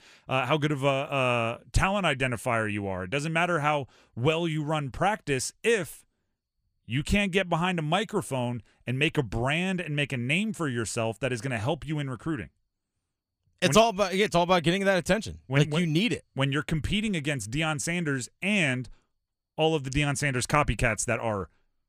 uh, how good of a uh, talent identifier you are. It doesn't matter how well you run practice if you can't get behind a microphone. And make a brand and make a name for yourself that is going to help you in recruiting. When it's all about yeah, it's all about getting that attention. When, like when you need it. When you're competing against Deion Sanders and all of the Deion Sanders copycats that are